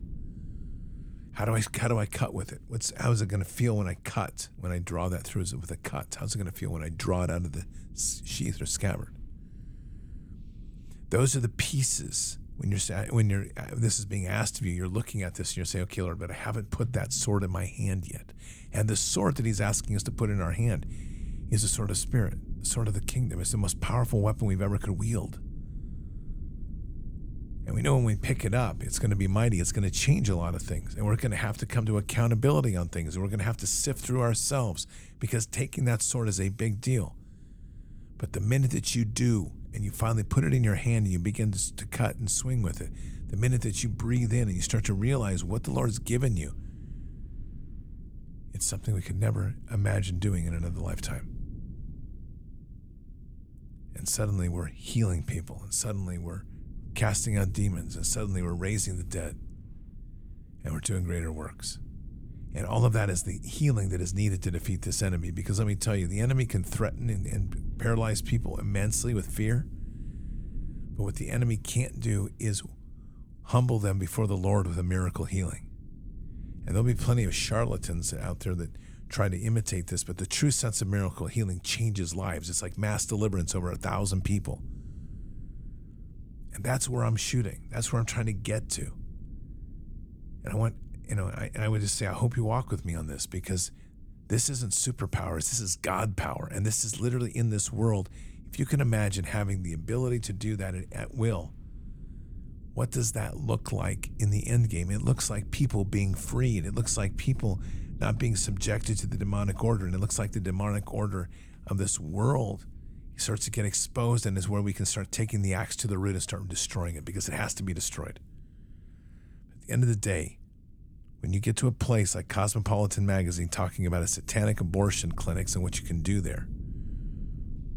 How do I how do I cut with it? What's how is it going to feel when I cut? When I draw that through, is it with a cut? How's it going to feel when I draw it out of the sheath or scabbard? Those are the pieces. When you're when you're this is being asked of you, you're looking at this and you're saying, "Okay, Lord," but I haven't put that sword in my hand yet. And the sword that He's asking us to put in our hand is a sword of spirit. Sword of the kingdom. It's the most powerful weapon we've ever could wield. And we know when we pick it up, it's going to be mighty. It's going to change a lot of things. And we're going to have to come to accountability on things. And we're going to have to sift through ourselves because taking that sword is a big deal. But the minute that you do and you finally put it in your hand and you begin to cut and swing with it, the minute that you breathe in and you start to realize what the Lord's given you, it's something we could never imagine doing in another lifetime. And suddenly we're healing people, and suddenly we're casting out demons, and suddenly we're raising the dead, and we're doing greater works. And all of that is the healing that is needed to defeat this enemy. Because let me tell you, the enemy can threaten and paralyze people immensely with fear. But what the enemy can't do is humble them before the Lord with a miracle healing. And there'll be plenty of charlatans out there that trying to imitate this, but the true sense of miracle healing changes lives. It's like mass deliverance over a thousand people, and that's where I'm shooting. That's where I'm trying to get to. And I want you know, I, and I would just say, I hope you walk with me on this because this isn't superpowers. This is God power, and this is literally in this world. If you can imagine having the ability to do that at will, what does that look like in the end game? It looks like people being freed. It looks like people. Not being subjected to the demonic order. And it looks like the demonic order of this world starts to get exposed and is where we can start taking the axe to the root and start destroying it because it has to be destroyed. At the end of the day, when you get to a place like Cosmopolitan Magazine talking about a satanic abortion clinics and what you can do there,